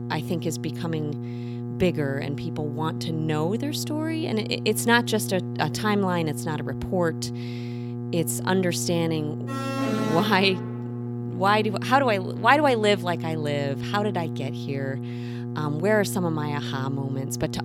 I think, is becoming bigger and people want to know their story. And it, it's not just a, a timeline, it's not a report, it's understanding why why do how do i why do i live like i live how did i get here um, where are some of my aha moments but to